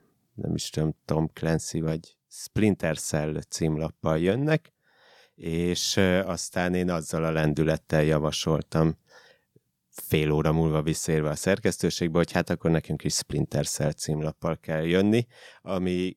nem is tudom, Tom Clancy vagy Splintercell címlappal jönnek, és aztán én azzal a lendülettel javasoltam, fél óra múlva visszérve a szerkesztőségbe, hogy hát akkor nekünk is splintercell címlappal kell jönni, ami